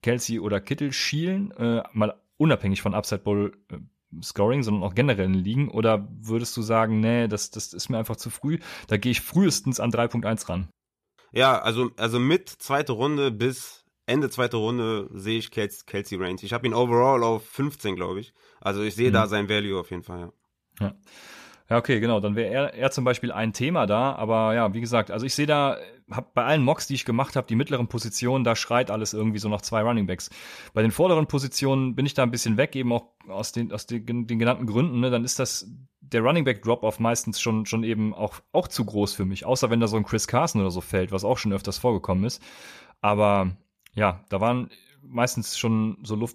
Kelsey oder Kittel schielen? Äh, mal Unabhängig von Upside Bowl äh, Scoring, sondern auch generell liegen. Oder würdest du sagen, nee, das, das ist mir einfach zu früh. Da gehe ich frühestens an 3.1 ran. Ja, also, also mit zweite Runde bis Ende zweite Runde sehe ich Kelsey Range. Ich habe ihn overall auf 15, glaube ich. Also ich sehe mhm. da sein Value auf jeden Fall. Ja, ja. ja okay, genau. Dann wäre er, er zum Beispiel ein Thema da. Aber ja, wie gesagt, also ich sehe da. Hab, bei allen Mocks, die ich gemacht habe, die mittleren Positionen, da schreit alles irgendwie so noch zwei Runningbacks. Bei den vorderen Positionen bin ich da ein bisschen weg, eben auch aus den, aus den, den genannten Gründen, ne? dann ist das der Runningback-Drop-Off meistens schon, schon eben auch, auch zu groß für mich, außer wenn da so ein Chris Carson oder so fällt, was auch schon öfters vorgekommen ist. Aber ja, da waren meistens schon so